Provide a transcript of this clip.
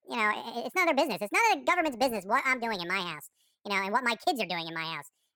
uh, you know it, it's none of their business it's none of the government's business what i'm doing in my house you know and what my kids are doing in my house